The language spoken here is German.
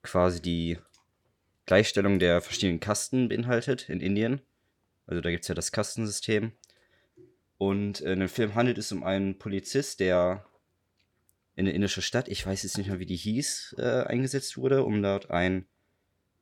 quasi die Gleichstellung der verschiedenen Kasten beinhaltet in Indien. Also da gibt es ja das Kastensystem. Und in dem Film handelt es um einen Polizist, der in eine indische Stadt, ich weiß jetzt nicht mehr, wie die hieß, äh, eingesetzt wurde, um dort einen